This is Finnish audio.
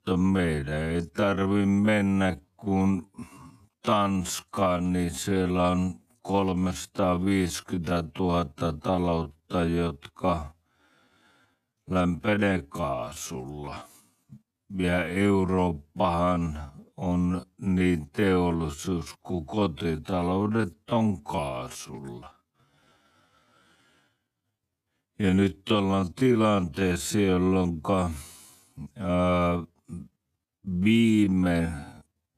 meidän ei tarvitse mennä kuin Tanskaan, niin siellä on 350 000 taloutta, jotka lämpenee Ja Eurooppahan on niin teollisuus kuin kotitaloudet on kaasulla. Ja nyt ollaan tilanteessa, jolloin viime